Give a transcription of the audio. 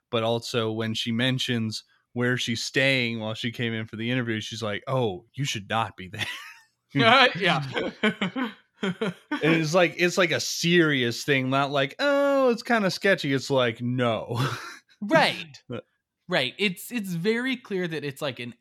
but also when she mentions where she's staying while she came in for the interview, she's like, "Oh, you should not be there." uh, yeah. it's like it's like a serious thing not like oh it's kind of sketchy. it's like no right right it's it's very clear that it's like an